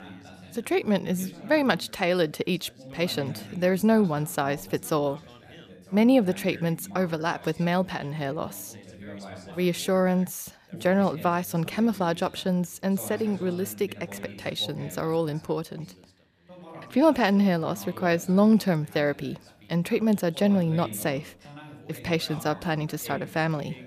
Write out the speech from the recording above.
The so treatment is very much tailored to each patient. There is no one size fits all. Many of the treatments overlap with male pattern hair loss. Reassurance, general advice on camouflage options, and setting realistic expectations are all important. Female pattern hair loss requires long term therapy, and treatments are generally not safe if patients are planning to start a family.